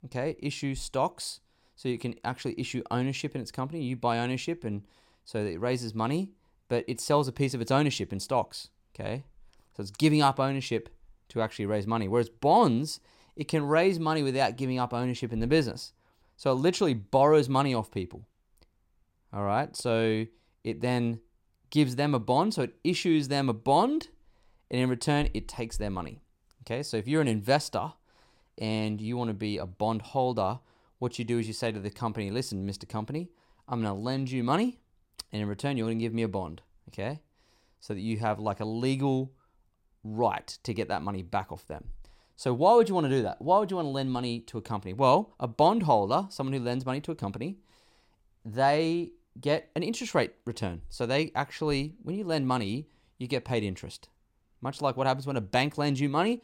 okay, issue stocks. So, you can actually issue ownership in its company, you buy ownership, and so it raises money, but it sells a piece of its ownership in stocks, okay, so it's giving up ownership. To actually raise money. Whereas bonds, it can raise money without giving up ownership in the business. So it literally borrows money off people. All right. So it then gives them a bond. So it issues them a bond and in return, it takes their money. Okay. So if you're an investor and you want to be a bond holder, what you do is you say to the company, listen, Mr. Company, I'm going to lend you money and in return, you're going to give me a bond. Okay. So that you have like a legal right to get that money back off them. So why would you want to do that? Why would you want to lend money to a company? Well, a bondholder, someone who lends money to a company, they get an interest rate return. So they actually when you lend money, you get paid interest. Much like what happens when a bank lends you money,